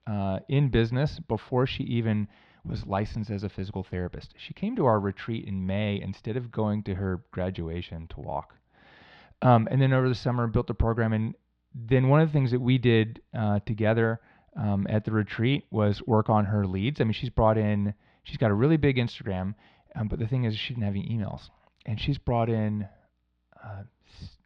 in business before she even was licensed as a physical therapist. She came to our retreat in May instead of going to her graduation to walk. Um, and then over the summer, built a program. And then one of the things that we did uh, together um, at the retreat was work on her leads. I mean, she's brought in – she's got a really big Instagram, um, but the thing is she didn't have any emails. And she's brought in uh, – s-